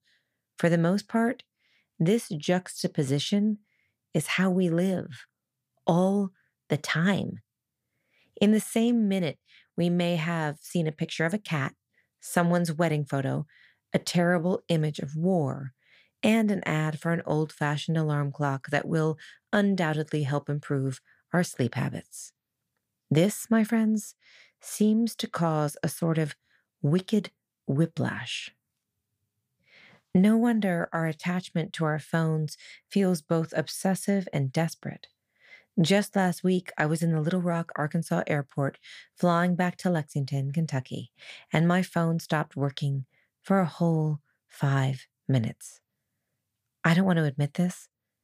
for the most part, this juxtaposition is how we live all the time. In the same minute, we may have seen a picture of a cat, someone's wedding photo, a terrible image of war. And an ad for an old fashioned alarm clock that will undoubtedly help improve our sleep habits. This, my friends, seems to cause a sort of wicked whiplash. No wonder our attachment to our phones feels both obsessive and desperate. Just last week, I was in the Little Rock, Arkansas airport flying back to Lexington, Kentucky, and my phone stopped working for a whole five minutes. I don't want to admit this,